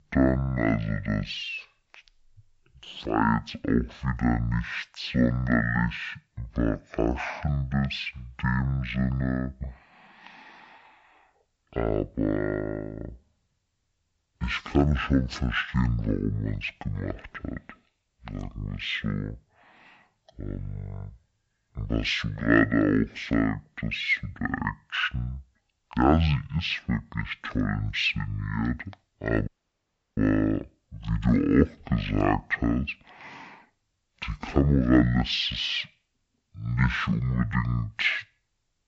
dann. Also das war jetzt auch wieder nichts sonderlich Überraschendes in dem Sinne. Aber ich kann schon verstehen, warum man es gemacht hat, sagen wir es so. Ähm, was du gerade auch sagtest zu der Action. Ja, sie ist wirklich toll inszeniert. Aber wie du auch gesagt hast, die Kamera lässt es nicht unbedingt